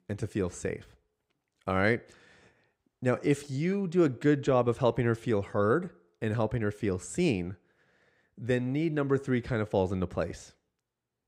and to feel safe. All right? Now, if you do a good job of helping her feel heard and helping her feel seen, then need number 3 kind of falls into place.